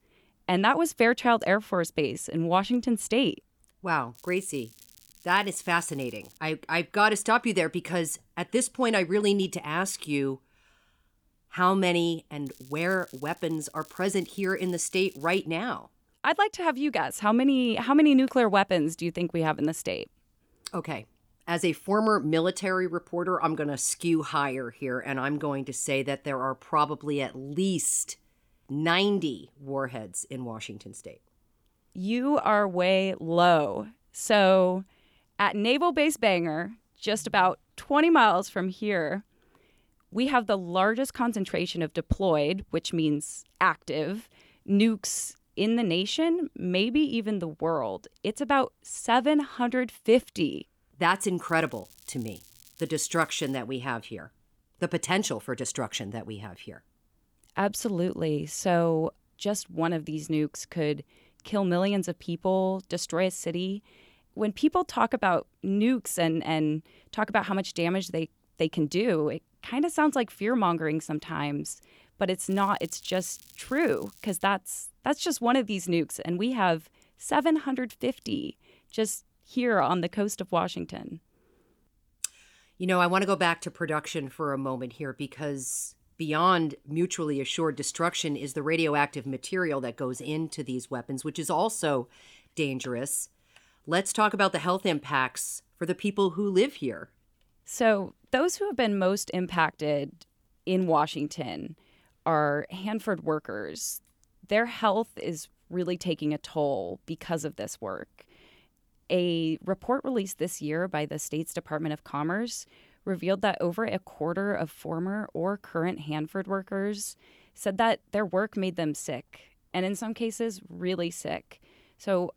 and that was Fairchild Air Force Base in Washington State. Wow, Gracie. That is fascinating. I I've got to stop you there because at this point I really need to ask you how many and where weapons are present here in the state right now. I'd like to have you guess how many how many nuclear weapons do you think we have in the state? Okay. As a former military reporter, I'm going to skew higher here and I'm going to say that there are probably at least 90 warheads in Washington state. You are way low. So at Naval Base Banger, just about 20 miles from here, we have the largest concentration of deployed, which means active, nukes in the nation, maybe even the world. It's about 750. That's incredible to me, the destruction that we have here, the potential for destruction that we have here. Absolutely. So just one of these nukes could kill millions of people, destroy a city. When people talk about nukes and, and talk about how much damage they, they can do, it kind of sounds like fear-mongering sometimes, but it's not. It's just true. Cause that's that's just one of these nukes. And we have 750 just here on the coast of Washington. You know, I want to go back to production for a moment here because beyond mutually assured destruction is the radioactive material that goes into these weapons, which is also dangerous. Let's talk about the health impacts for the people who live here. So, those who have been most impacted in Washington are Hanford workers. Their health is really taking a toll because of this work. A report released this year by the state's Department of Commerce revealed that over a quarter of former or current Hanford workers said that their work made them sick, and in some cases, really sick. So,